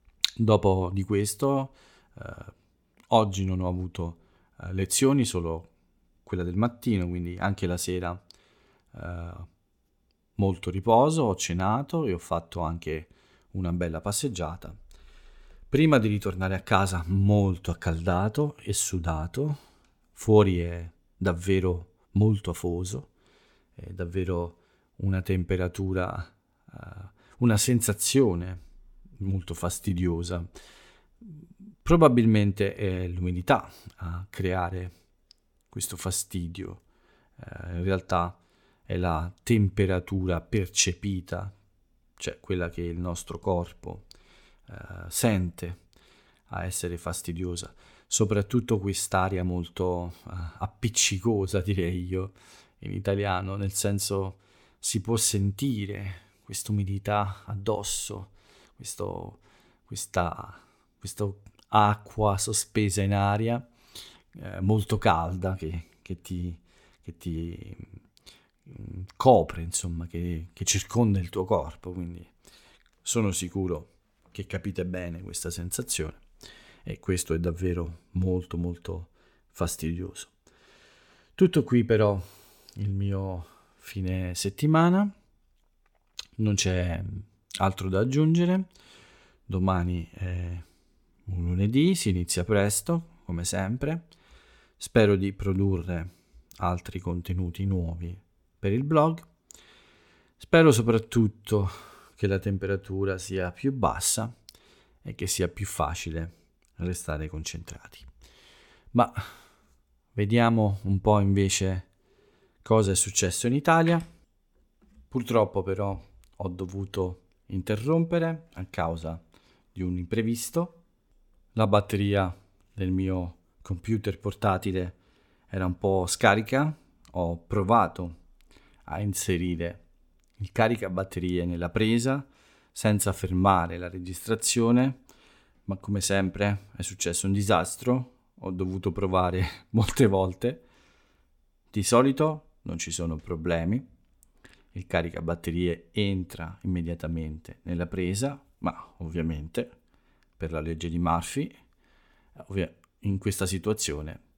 dopo di questo eh, oggi non ho avuto eh, lezioni, solo quella del mattino, quindi anche la sera eh, molto riposo, ho cenato e ho fatto anche una bella passeggiata. Prima di ritornare a casa molto accaldato e sudato, fuori è davvero molto afoso, è davvero una temperatura, una sensazione molto fastidiosa. Probabilmente è l'umidità a creare questo fastidio, in realtà è la temperatura percepita, cioè quella che il nostro corpo sente a essere fastidiosa soprattutto quest'aria molto appiccicosa direi io in italiano nel senso si può sentire quest'umidità addosso questo questa, questa acqua sospesa in aria eh, molto calda che, che, ti, che ti copre insomma che, che circonda il tuo corpo quindi sono sicuro che capite bene questa sensazione, e questo è davvero molto, molto fastidioso. Tutto qui però il mio fine settimana, non c'è altro da aggiungere. Domani è un lunedì, si inizia presto, come sempre. Spero di produrre altri contenuti nuovi per il blog. Spero soprattutto. Che la temperatura sia più bassa e che sia più facile restare concentrati ma vediamo un po invece cosa è successo in Italia purtroppo però ho dovuto interrompere a causa di un imprevisto la batteria del mio computer portatile era un po' scarica ho provato a inserire il caricabatterie nella presa senza fermare la registrazione, ma come sempre è successo un disastro, ho dovuto provare molte volte. Di solito non ci sono problemi. Il caricabatterie entra immediatamente nella presa, ma ovviamente, per la legge di Murphy, in questa situazione